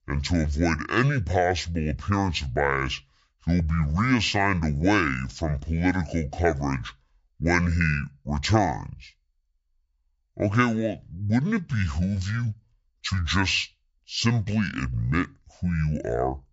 and to avoid any possible appearance of bias, he will be reassigned away from political coverage when he returns. Okay, well, wouldn't it behoove you to just simply admit who you are?